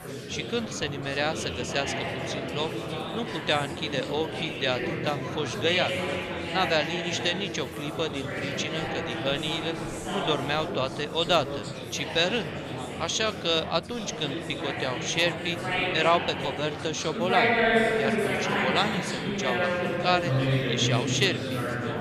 Și când se nimerea să găsească puțin loc, nu putea închide ochii de atâta foșgăială. N-avea liniște nici o clipă din pricină că dihăniile nu dormeau toate odată, ci pe rând. Așa că atunci când picoteau șerpii, erau pe covertă șobolanii, iar când șobolanii se duceau la culcare, ieșeau șerpii.